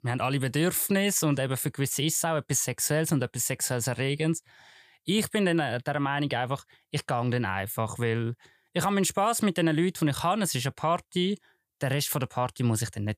wir haben alle Bedürfnisse und eben für gewisse ist es auch etwas sexuelles und etwas sexuelles erregend. Ich bin denn, der Meinung einfach, ich gehe dann einfach, weil ich habe meinen Spass mit den Leuten, die ich habe. Es ist eine Party. Der Rest der Party muss ich dann